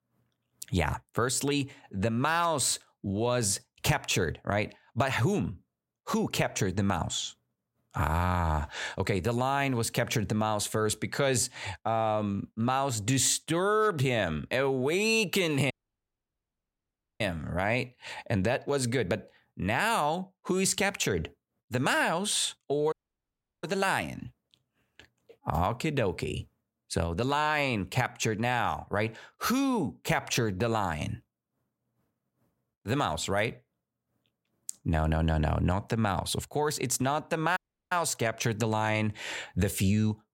Yeah, firstly, the mouse was captured, right? By whom? Who captured the mouse? Ah, okay, the lion was captured the mouse first because um, mouse disturbed him, awakened him, right? And that was good. But now who is captured? The mouse or the lion? Okie dokie. So the lion captured now, right? Who captured the lion? the mouse right no no no no not the mouse of course it's not the mouse captured the lion the few